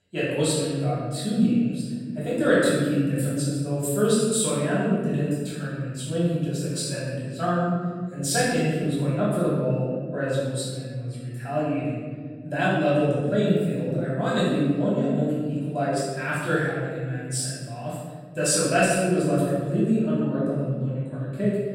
yet Osiman got two games. I think there are two key differences though. First, Soriano didn't turn and swing, he just extended his arm. And second, he was going up for the ball, whereas Osamán was retaliating. That leveled the playing field. Ironically, Bologna only equalized after having a man sent off. De Silvestri was left completely unmarked on the Bologna corner kick,